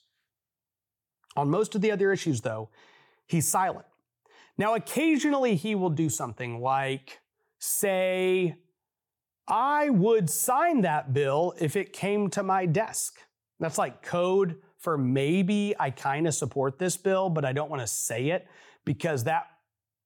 On most of the other issues, though, he's silent. Now, occasionally he will do something like say, I would sign that bill if it came to my desk. That's like code for maybe I kind of support this bill, but I don't want to say it because that